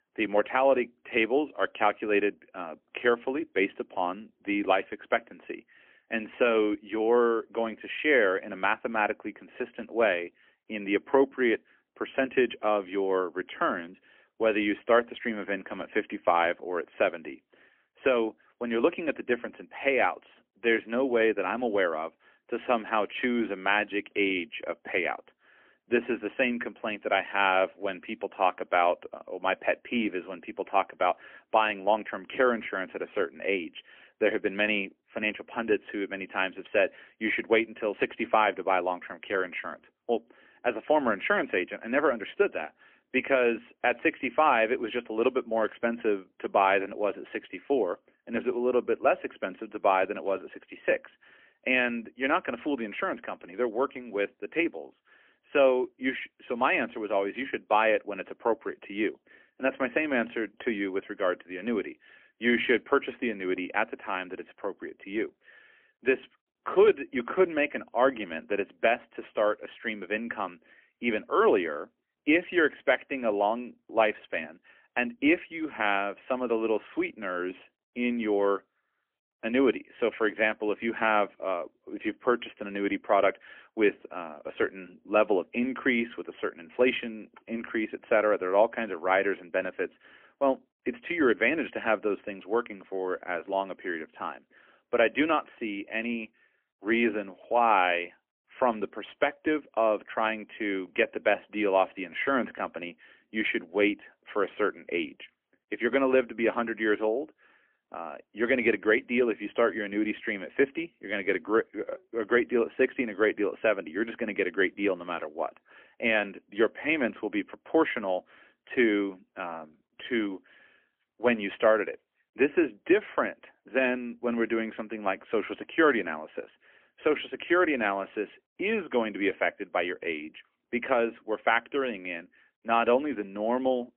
The mortality tables are calculated uh, carefully based upon the life expectancy, and so you're going to share in a mathematically consistent way in the appropriate percentage of your returns whether you start the stream of income at 55 or at 70 so when you're looking at the difference in payouts there's no way that i'm aware of to somehow choose a magic age of payout this is the same complaint that i have when people talk about oh, my pet peeve is when people talk about buying long-term care insurance at a certain age there have been many financial pundits who at many times have said you should wait until 65 to buy long-term care insurance well as a former insurance agent i never understood that because at 65 it was just a little bit more expensive to buy than it was at 64 and it was a little bit less expensive to buy than it was at 66 and you're not going to fool the insurance company they're working with the tables so you sh- so my answer was always you should buy it when it's appropriate to you and that's my same answer to you with regard to the annuity you should purchase the annuity at the time that it's appropriate to you this could you could make an argument that it's best to start a stream of income even earlier if you're expecting a long lifespan and if you have some of the little sweeteners in your annuity so for example if you have uh, if you've purchased an annuity product with uh, a certain level of increase with a certain inflation increase et cetera there are all kinds of riders and benefits well it's to your advantage to have those things working for as long a period of time but i do not see any reason why from the perspective of trying to get the best deal off the insurance company, you should wait for a certain age. If you're going to live to be 100 years old, uh, you're going to get a great deal if you start your annuity stream at 50. You're going to get a, gr- a great deal at 60 and a great deal at 70. You're just going to get a great deal no matter what. And your payments will be proportional to um, to when you started it this is different than when we're doing something like social security analysis social security analysis is going to be affected by your age because we're factoring in not only the normal